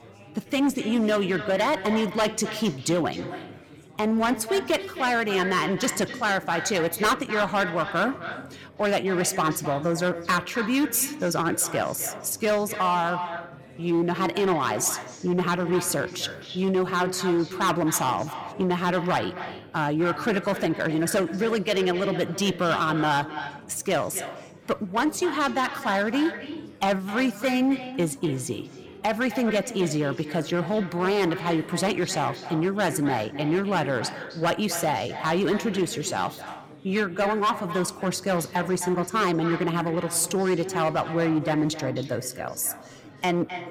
the things that you know you're good at and you'd like to keep doing. And once we get clarity on that, and just to clarify too, it's not that you're a hard worker or that you're responsible. Those are attributes, those aren't skills. Skills are you know how to analyze, you know how to research, you know how to problem solve, you know how to write, uh, you're a critical thinker, you know, so really getting a little bit deeper on the Skills. But once you have that clarity, everything is easy. Everything gets easier because your whole brand of how you present yourself in your resume, in your letters, what you say, how you introduce yourself, you're going off of those core skills every single time. And you're going to have a little story to tell about where you demonstrated those skills. And